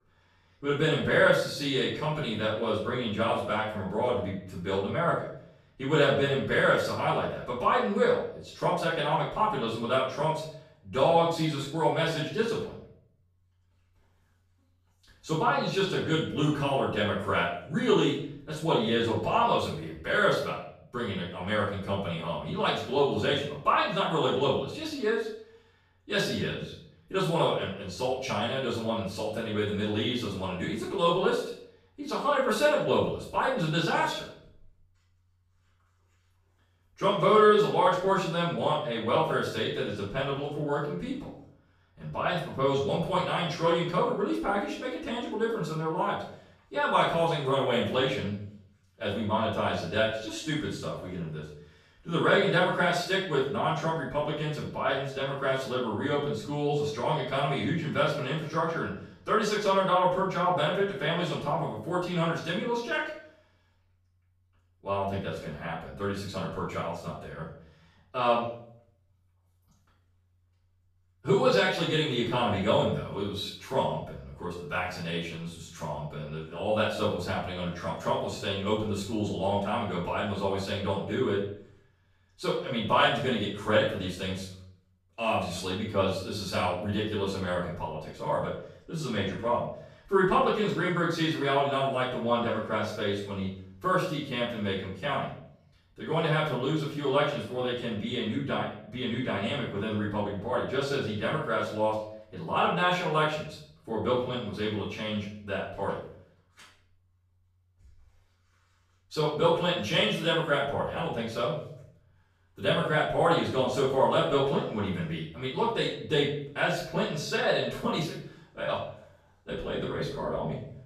He would have been embarrassed to see a company that was bringing jobs back from abroad to be, to build America. He would have been embarrassed to highlight that. But Biden will. It's Trump's economic populism without Trump's dog sees a squirrel message discipline. So Biden's just a good blue collar democrat. Really, that's what he is. Obama's gonna be embarrassed about bringing an american company home he likes globalization but biden's not really a globalist yes he is yes he is he doesn't want to insult china he doesn't want to insult anybody in the middle east doesn't want to do he's a globalist he's 100% a globalist biden's a disaster trump voters a large portion of them want a welfare state that is dependable for working people and biden's proposed 1.9 trillion COVID relief package to make a tangible difference in their lives yeah by causing runaway inflation as we monetize the debt. It's just stupid stuff. We get into this. Do the Reagan Democrats stick with non Trump Republicans if Biden's Democrats deliver reopened schools, a strong economy, a huge investment in infrastructure, and thirty six hundred dollar per child benefit to families on top of a fourteen hundred stimulus check? Well, I don't think that's gonna happen. thirty six hundred per child is not there. Um who was actually getting the economy going, though? It was Trump, and of course, the vaccinations was Trump, and the, all that stuff was happening under Trump. Trump was saying, open the schools a long time ago. Biden was always saying, don't do it. So, I mean, Biden's going to get credit for these things, obviously, because this is how ridiculous American politics are, but this is a major problem. For Republicans, Greenberg sees a reality not unlike the one Democrats faced when he first decamped in Macomb County. They're going to have to lose a few elections before they can be a new di- be a new dynamic within the Republican Party. Just as the Democrats lost a lot of national elections before Bill Clinton was able to change that party. So Bill Clinton changed the Democrat Party. I don't think so. The Democrat Party has gone so far left. Bill Clinton would even be. I mean, look, they they as Clinton said in 26. Well, they played the race card on me.